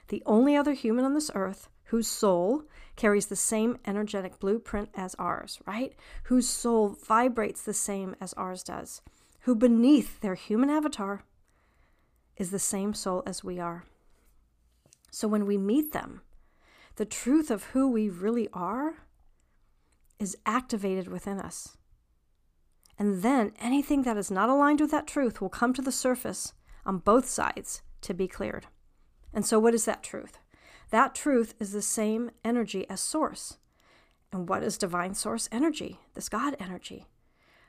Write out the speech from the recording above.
the only other human on this earth whose soul carries the same energetic blueprint as ours, right? Whose soul vibrates the same as ours does, who beneath their human avatar, Is the same soul as we are. So when we meet them, the truth of who we really are is activated within us. And then anything that is not aligned with that truth will come to the surface on both sides to be cleared. And so, what is that truth? That truth is the same energy as Source. And what is Divine Source energy? This God energy.